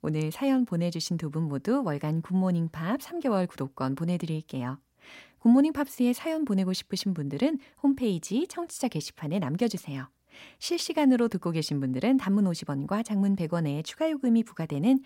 오늘 사연 보내주신 두분 모두 월간 굿모닝팝 3개월 구독권 보내드릴게요. 굿모닝팝스에 사연 보내고 싶으신 분들은 홈페이지 청취자 게시판에 남겨주세요. 실시간으로 듣고 계신 분들은 단문 50원과 장문 1 0 0원의 추가 요금이 부과되는